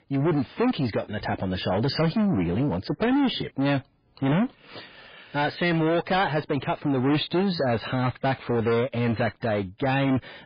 you wouldn't think he's gotten the tap on the shoulder, so he really wants a premiership. Yeah. You know? Uh, Sam Walker has been cut from the Roosters as halfback for their Anzac Day game.